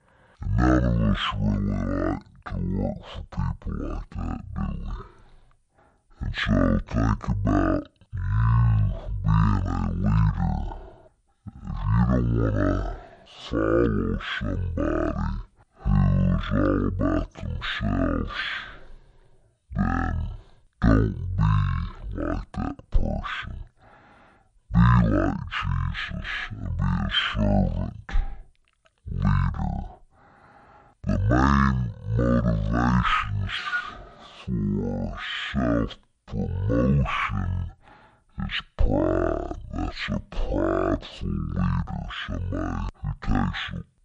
And none of us really like to work for people like that, do we? And so think about you being a leader. If you don't want to follow somebody who is all about themselves, then don't be like that person. Be like Jesus and be a servant leader. The main motivations for self-promotion is pride. That's a prideful leader, somebody who takes